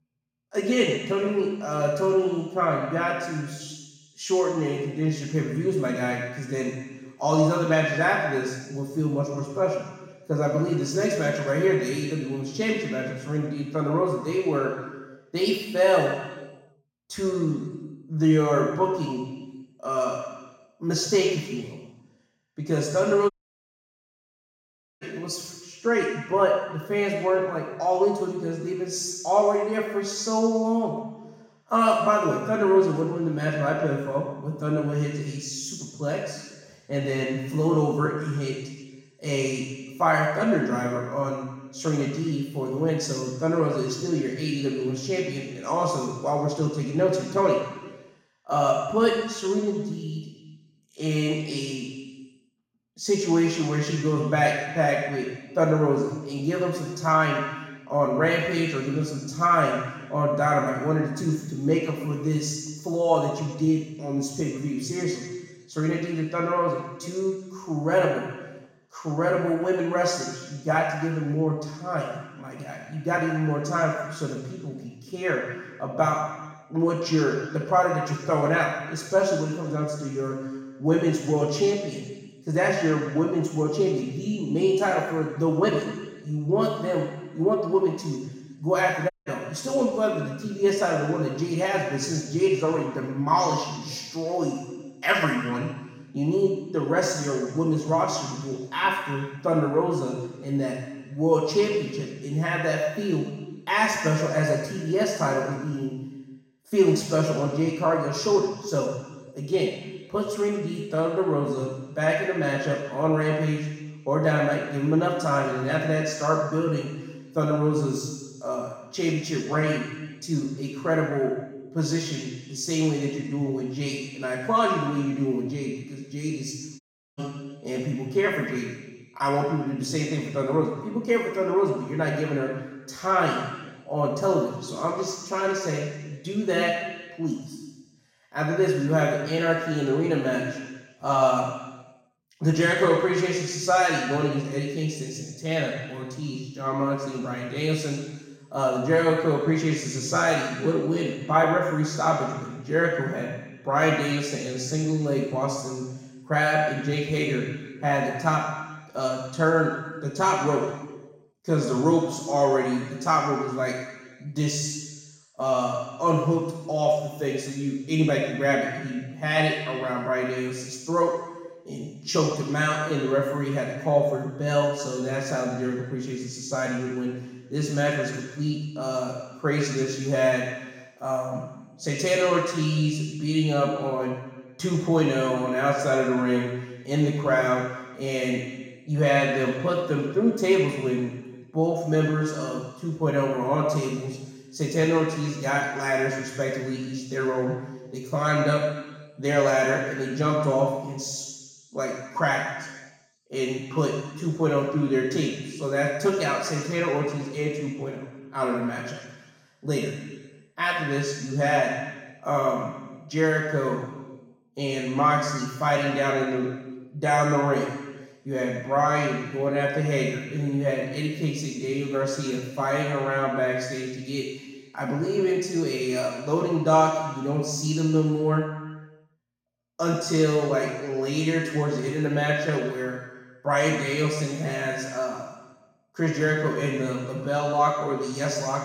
Again, Tony, uh, Tony Khan, you got to. Sh- Shorten and condense your pay per views, my guy, because then all these other matches after this will feel much more special. Because I believe this next matchup, right here, the AEW Women's Championship matchup, Serenity and Thunder Rosa, they were, they fell to their booking uh mistake, if you will. Because Thunder Rosa it was straight, but the fans weren't like all into it because they've been already there for so long. Uh, by the way, Thunder Rosa would win the match by pinfall when Thunderwood hits a superplex and then float over and hit a fire thunder driver on Serena Deed for the win. So, Thunder Rosa is still your AEW Women's Champion. And also, while we're still taking notes here, Tony, uh, put Serena Deed in a situation where she goes back, back with Thunder Rosa and give them some time on Rampage or give them some time. On dynamite, one of the two to make up for this flaw that you did on this pay per view. Seriously, Serena D and Thunder Rosa, two credible, credible women wrestlers. You got to give them more time, my guy. You got to give them more time for, so that people can care about what you the product that you're throwing out. Especially when it comes down to your women's world champion, because that's your women's world champion, the main title for the women. You want them. You want the women to go after that belt. You still want to go after the TBS side of the one that Jade has, but since Jade has already demolished and destroyed everyone, you need the rest of your women's roster to go after Thunder Rosa in that World Championship and have that feel as special as a TBS title is being feeling special on Jade Cargill's shoulder. So, again, put Serena D, Thunder Rosa, back in the matchup on Rampage or Dynamite. Give them enough time, and then after that, start building Thunder Rosa's uh, championship reign to a credible position the same way that you're doing with Jade. And I applaud you the way you're doing with Jade because Jade is and people care for Jade. I want people to do the same thing for Thunder Rosa. People care for Thunder Rosa, but you're not giving her time on television. So I'm just trying to say, do that, please. After this, we have the Anarchy in the Arena match. Uh, the Jericho Appreciation Society going against Eddie Kingston, Santana, Ortiz, John Moxley, and Brian Danielson. Uh, the Jericho appreciates the society would win by referee stoppage. When Jericho had Brian Danielson in a single leg, Boston crab, and Jake Hager had the top uh, turn the top rope because the ropes already the top rope was like this uh, unhooked off the thing. So you anybody can grab it. He had it around Brian Danielson's throat and choked him out and the referee had to call for the bell so that's how the Jericho Appreciation Society would win. This match was complete uh craziness. You had um Santana Ortiz beating up on 2.0 on the outside of the ring in the crowd and you had them put them through tables when both members of two were on tables. Santana Ortiz got ladders respectively each their own. They climbed up their ladder and they jumped off and like cracked and put 2.0 through their tables so that took out santana ortiz and 2.0 out of the matchup later after this you had um, jericho and moxley fighting down in the down the ring you had brian going after hager and then you had eddie casey Daniel garcia fighting around backstage to get i believe into a uh, loading dock and you don't see them no more until like later, towards the end of the matchup, where Brian Danielson has uh Chris Jericho in the LaBelle lock or the yes